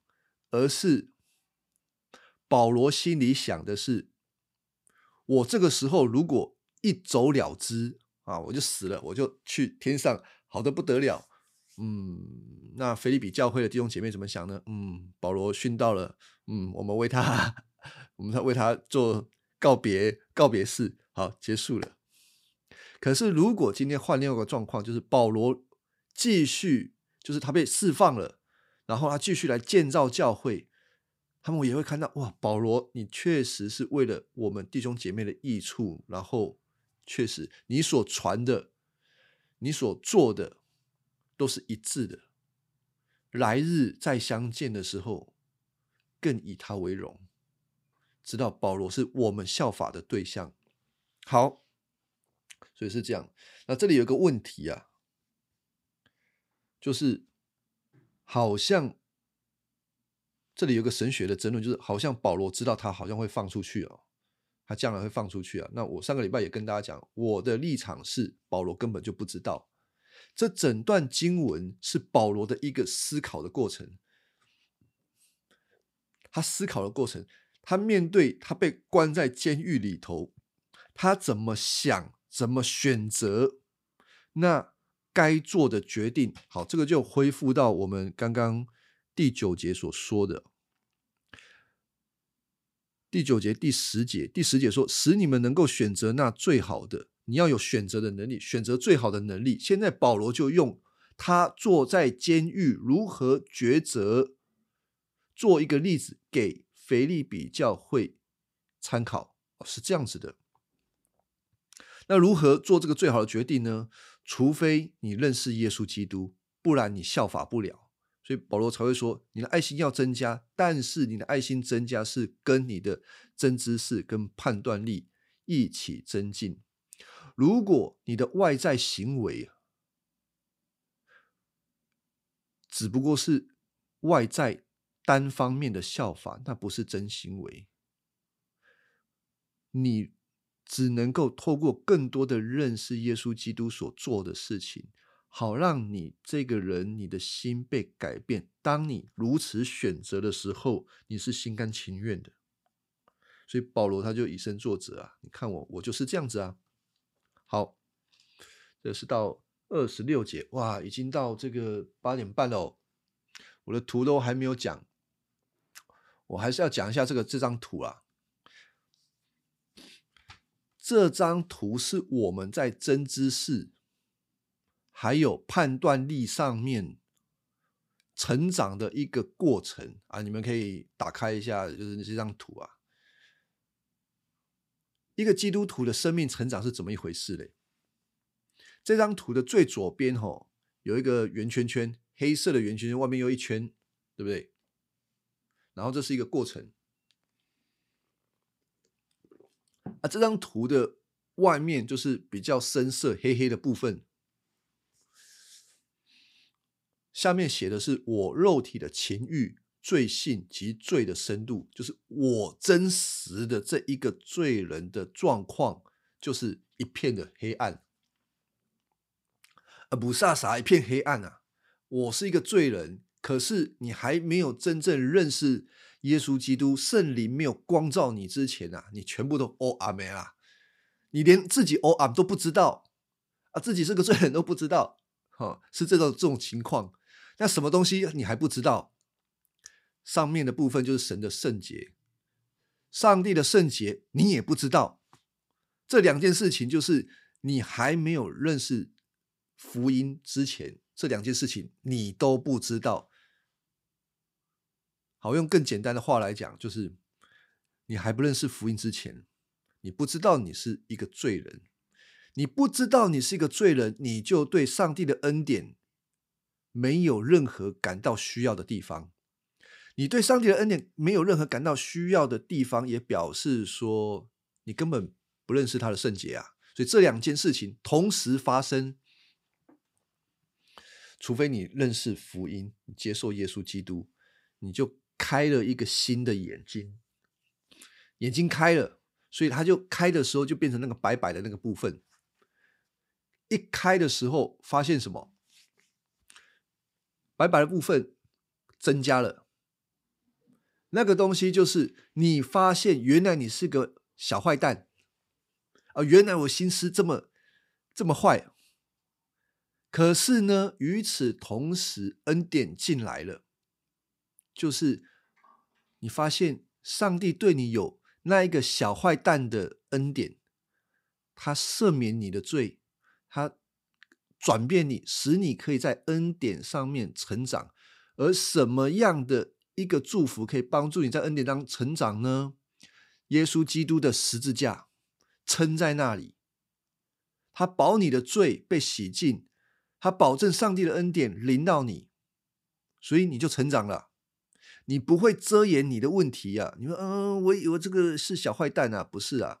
，而是保罗心里想的是：我这个时候如果一走了之啊，我就死了，我就去天上，好的不得了。嗯，那菲利比教会的弟兄姐妹怎么想呢？嗯，保罗殉道了。嗯，我们为他，我们为他做。告别告别式，好结束了。可是，如果今天换另外一个状况，就是保罗继续，就是他被释放了，然后他继续来建造教会，他们也会看到哇，保罗，你确实是为了我们弟兄姐妹的益处，然后确实你所传的、你所做的都是一致的。来日再相见的时候，更以他为荣。知道保罗是我们效法的对象，好，所以是这样。那这里有一个问题啊，就是好像这里有一个神学的争论，就是好像保罗知道他好像会放出去哦，他将来会放出去啊。那我上个礼拜也跟大家讲，我的立场是保罗根本就不知道，这整段经文是保罗的一个思考的过程，他思考的过程。他面对他被关在监狱里头，他怎么想，怎么选择，那该做的决定。好，这个就恢复到我们刚刚第九节所说的，第九节、第十节、第十节说，使你们能够选择那最好的，你要有选择的能力，选择最好的能力。现在保罗就用他坐在监狱如何抉择做一个例子给。肥力比较会参考是这样子的。那如何做这个最好的决定呢？除非你认识耶稣基督，不然你效法不了。所以保罗才会说，你的爱心要增加，但是你的爱心增加是跟你的真知识跟判断力一起增进。如果你的外在行为只不过是外在。单方面的效法，那不是真行为。你只能够透过更多的认识耶稣基督所做的事情，好让你这个人你的心被改变。当你如此选择的时候，你是心甘情愿的。所以保罗他就以身作则啊，你看我，我就是这样子啊。好，这是到二十六节哇，已经到这个八点半了我的图都还没有讲。我还是要讲一下这个这张图啊。这张图是我们在真知识还有判断力上面成长的一个过程啊。你们可以打开一下，就是这张图啊，一个基督徒的生命成长是怎么一回事嘞？这张图的最左边吼、哦、有一个圆圈圈，黑色的圆圈圈外面又一圈，对不对？然后这是一个过程啊，这张图的外面就是比较深色、黑黑的部分，下面写的是我肉体的情欲、罪性及罪的深度，就是我真实的这一个罪人的状况，就是一片的黑暗。啊，不，啥啥一片黑暗啊！我是一个罪人。可是你还没有真正认识耶稣基督，圣灵没有光照你之前啊，你全部都哦阿没啦，你连自己哦阿都不知道啊，自己是个罪人都不知道，哈，是这种、个、这种情况。那什么东西你还不知道？上面的部分就是神的圣洁，上帝的圣洁你也不知道。这两件事情就是你还没有认识福音之前，这两件事情你都不知道。好，用更简单的话来讲，就是你还不认识福音之前，你不知道你是一个罪人，你不知道你是一个罪人，你就对上帝的恩典没有任何感到需要的地方。你对上帝的恩典没有任何感到需要的地方，也表示说你根本不认识他的圣洁啊。所以这两件事情同时发生，除非你认识福音，接受耶稣基督，你就。开了一个新的眼睛，眼睛开了，所以他就开的时候就变成那个白白的那个部分。一开的时候，发现什么？白白的部分增加了。那个东西就是你发现，原来你是个小坏蛋啊、呃！原来我心思这么这么坏。可是呢，与此同时，恩典进来了，就是。你发现上帝对你有那一个小坏蛋的恩典，他赦免你的罪，他转变你，使你可以在恩典上面成长。而什么样的一个祝福可以帮助你在恩典当中成长呢？耶稣基督的十字架撑在那里，他保你的罪被洗净，他保证上帝的恩典临到你，所以你就成长了。你不会遮掩你的问题啊，你说，嗯、呃，我以为这个是小坏蛋啊，不是啊